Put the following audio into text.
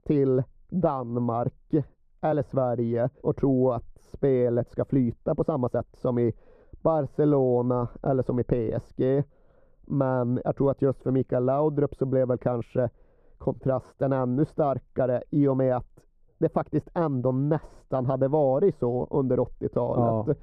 till Danmark eller Sverige och tro att spelet ska flyta på samma sätt som i Barcelona eller som i PSG. Men jag tror att just för Mikael Laudrup så blev väl kanske kontrasten ännu starkare i och med att det faktiskt ändå nästan hade varit så under 80-talet. Ja,